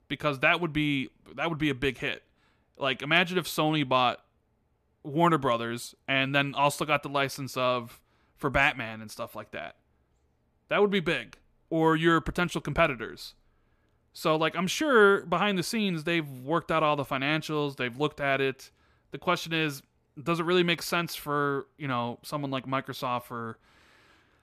because that would be that would be a big hit like imagine if sony bought warner brothers and then also got the license of for batman and stuff like that that would be big or your potential competitors so like i'm sure behind the scenes they've worked out all the financials they've looked at it the question is does it really make sense for you know someone like microsoft or